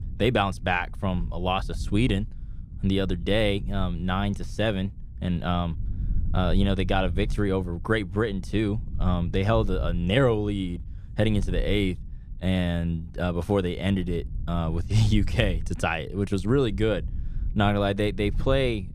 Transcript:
they bounced back from a loss to Sweden the other day um 9 to 7 and um uh, you know they got a victory over Great Britain too. Um, they held a, a narrow lead heading into the eighth, and uh, before they ended it uh, with the UK to tie it, which was really good. Not gonna lie, they they play